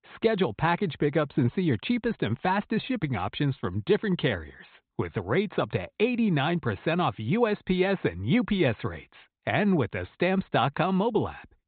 Schedule package pickups and see your cheapest and fastest shipping options from different carriers. With rates up to 89% off USPS and UPS rates. And with the Stamps.com mobile app,